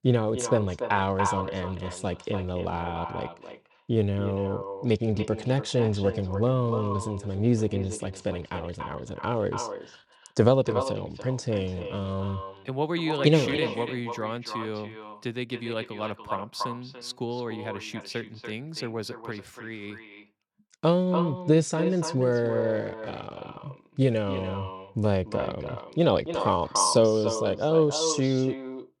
You know, I would spend like hours on end just like in the lab, like, you know, making deeper connections, working alone, listening to my music, and just like spending hours and hours and hours developing film, printing. Um and what were you like you know, shooting? What were you drawn to? Did they give you like a lot of prompts in school where you had to shoot certain things or was it pretty free? Um, the assignments were um, you know, like um, you know, like prompts. So it was like, oh, shoot